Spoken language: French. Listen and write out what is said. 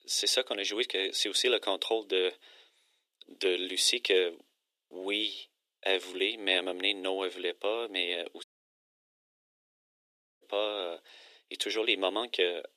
c'est ça qu'on a joué que c'est aussi le contrôle de, de lucie que oui elle voulait mais à Mamané, non elle voulait pas mais aussi voulait pas et toujours les moments que